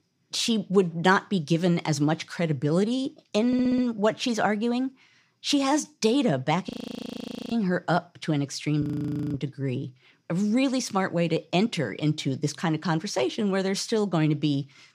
she would not be given as much credibility in what she's arguing, she has data backing her up to an extreme degree. A really smart way to enter into this kind of conversation where there's still going to be